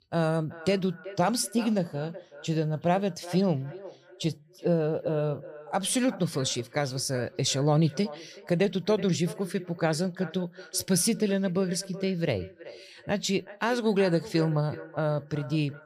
Те до там стигнаха, че да направят филм, че абсолютно фалшив, казва се ешелоните, където Тодор Живков е показан като спасителя на българските евреи. Значи, аз го гледах филма преди